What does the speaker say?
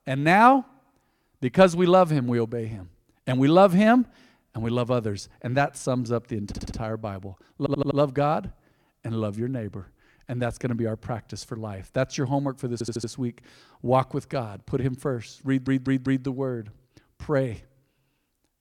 And now, because we love Him, we obey Him. And we love Him. And we love others. And that sums up the entire Bible. Love God and love your neighbor. And that's going to be our practice for life. That's your homework for this week. Walk with God, put Him first, read the Word, pray,